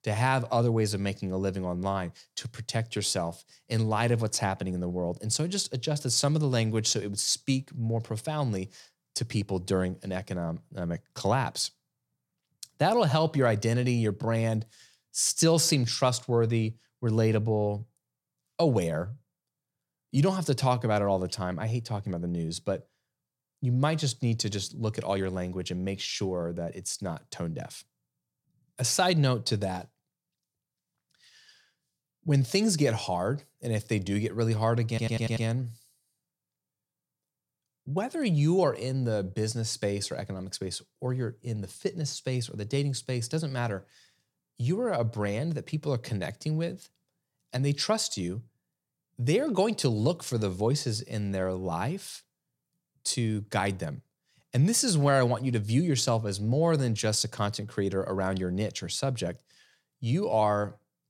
to have other ways of making a living online, to protect yourself in light of what's happening in the world. And so I just adjusted some of the language so it would speak more profoundly to people during an economic collapse. That'll help your identity, your brand still seem trustworthy relatable, aware. You don't have to talk about it all the time. I hate talking about the news, but you might just need to just look at all your language and make sure that it's not tone deaf. A side note to that, when things get hard and if they do get really hard again, whether you are in the business space or economic space or you're in the fitness space or the dating space doesn't matter. You're a brand that people are connecting with. And they trust you, they're going to look for the voices in their life to guide them. And this is where I want you to view yourself as more than just a content creator around your niche or subject. You are